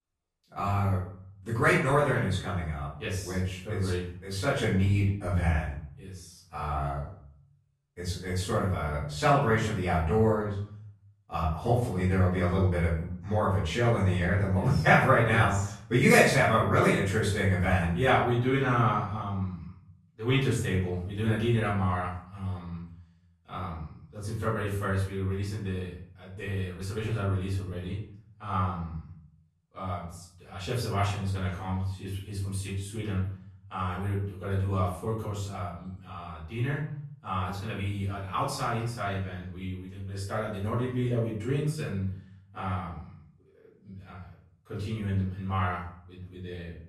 Uh, the Great Northern is coming up. Yes, which agree. Is, is such a neat event. Yes, uh, it's it's sort of a celebration of the outdoors. Uh, hopefully, there will be a little bit of, more of a chill in the air than what yes. we have right now. Yes. But you guys have a really interesting event. Yeah, we're doing a um the winter's table. We're doing a dinner amara Um um, that's in February 1st. We're releasing the... Uh, the reservations are released already. Um, uh, uh, Chef Sebastian is going to come. He's, he's from C- Sweden. Uh, we're going to do a four-course uh, uh, dinner. Uh, it's going to be an outside-inside event. We're we, going we to start at the Nordic Villa with drinks and um, uh, continue in, the, in Mara with, with the